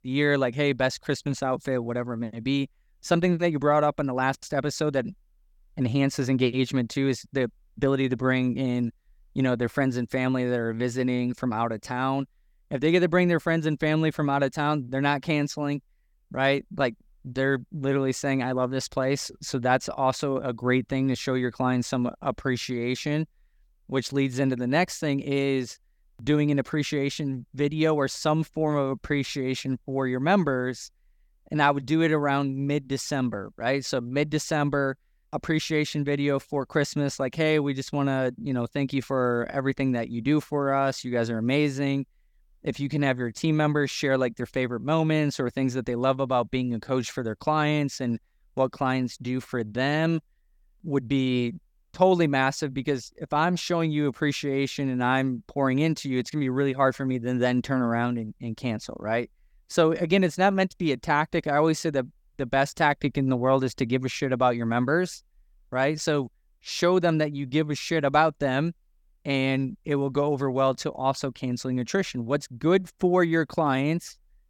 year, like, hey, best Christmas outfit, whatever it may be something that you brought up in the last episode that enhances engagement too is the ability to bring in you know their friends and family that are visiting from out of town if they get to bring their friends and family from out of town they're not canceling right like they're literally saying i love this place so that's also a great thing to show your clients some appreciation which leads into the next thing is doing an appreciation video or some form of appreciation for your members and I would do it around mid December, right? So, mid December, appreciation video for Christmas. Like, hey, we just wanna, you know, thank you for everything that you do for us. You guys are amazing. If you can have your team members share like their favorite moments or things that they love about being a coach for their clients and what clients do for them, would be totally massive. Because if I'm showing you appreciation and I'm pouring into you, it's gonna be really hard for me to then turn around and, and cancel, right? So again, it's not meant to be a tactic. I always say that the best tactic in the world is to give a shit about your members, right? So show them that you give a shit about them and it will go over well to also canceling nutrition. What's good for your clients